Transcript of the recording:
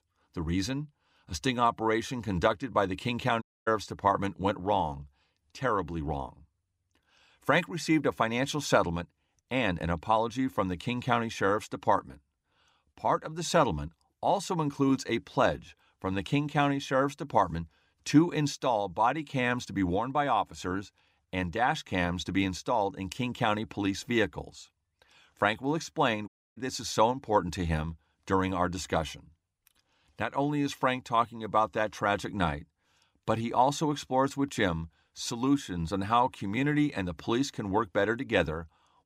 The reason? A sting operation conducted by the King County Sheriff's Department went wrong, terribly wrong. Frank received a financial settlement and an apology from the King County Sheriff's Department. Part of the settlement also includes a pledge. From the King County Sheriff's Department to install body cams to be worn by officers and dash cams to be installed in King County police vehicles. Frank will explain this is so important to him during our discussion. Not only is Frank talking about that tragic night, but he also explores with Jim solutions on how community and the police can work better together